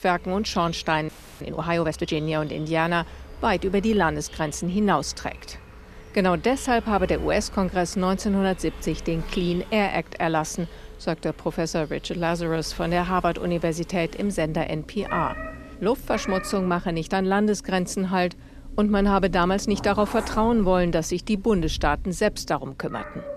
und Schornsteinen in Ohio, West Virginia und Indiana weit über die Landesgrenzen hinausträgt. Genau deshalb habe der US-Kongress 1970 den Clean Air Act erlassen, sagt der Professor Richard Lazarus von der Harvard Universität im Sender NPR. Luftverschmutzung mache nicht an Landesgrenzen halt. und man habe damals nicht darauf vertrauen wollen dass sich die bundesstaaten selbst darum kümmerten.